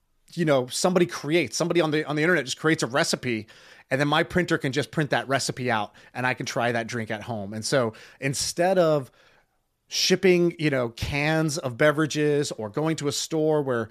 you know, somebody creates, somebody on the on the internet just creates a recipe and then my printer can just print that recipe out and I can try that drink at home. And so, instead of Shipping you know cans of beverages or going to a store where